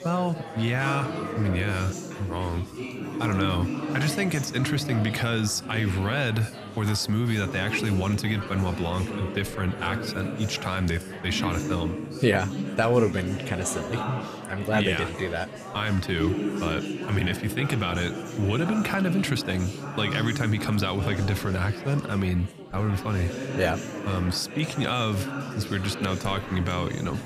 well yeah i mean yeah no wrong i don't know i just think it's interesting because i read for this movie that they actually wanted to give benoit blanc a different accent each time they they shot a film yeah that would have been kind of silly i'm glad yeah, they didn't do that i'm too but i mean if you think about it would have been kind of interesting like every time he comes out with like a different accent i mean that would have been funny yeah um, speaking of since we we're just now talking about you know